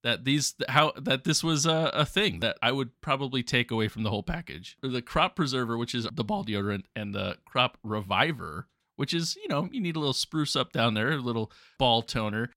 that these how that this was a, a thing that I would probably take away from the whole package. For the crop preserver, which is the ball deodorant, and the crop reviver. Which is, you know, you need a little spruce up down there, a little ball toner.